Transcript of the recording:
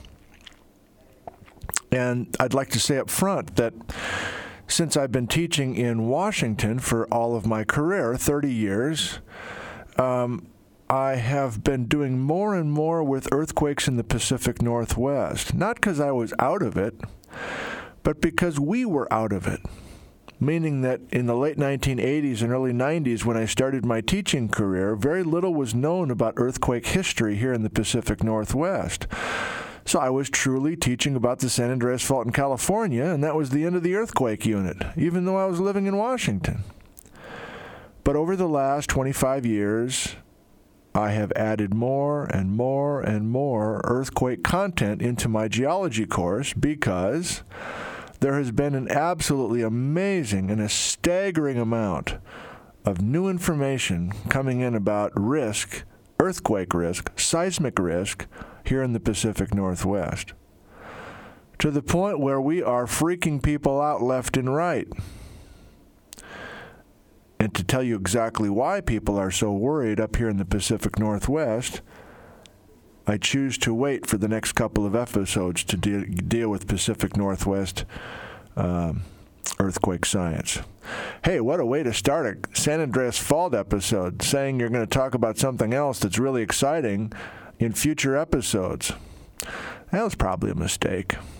And I'd like to say up front that since I've been teaching in Washington for all of my career 30 years, um I have been doing more and more with earthquakes in the Pacific Northwest, not because I was out of it, but because we were out of it. Meaning that in the late 1980s and early 90s, when I started my teaching career, very little was known about earthquake history here in the Pacific Northwest. So I was truly teaching about the San Andreas Fault in California, and that was the end of the earthquake unit, even though I was living in Washington. But over the last 25 years, I have added more and more and more earthquake content into my geology course because there has been an absolutely amazing and a staggering amount of new information coming in about risk, earthquake risk, seismic risk, here in the Pacific Northwest. To the point where we are freaking people out left and right. And to tell you exactly why people are so worried up here in the Pacific Northwest, I choose to wait for the next couple of episodes to de- deal with Pacific Northwest uh, earthquake science. Hey, what a way to start a San Andreas Fault episode, saying you're going to talk about something else that's really exciting in future episodes. Well, that was probably a mistake.